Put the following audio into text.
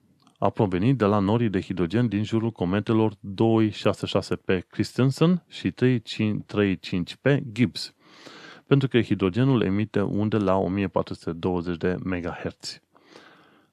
a provenit de la norii de hidrogen din jurul cometelor 266P Christensen și 35P Gibbs. Pentru că hidrogenul emite unde la 1420 de MHz.